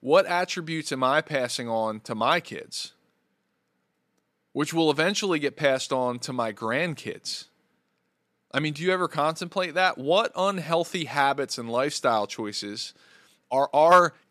what attributes am I passing on to my kids, which will eventually get passed on to my grandkids? I mean, do you ever contemplate that? What unhealthy habits and lifestyle choices. Are our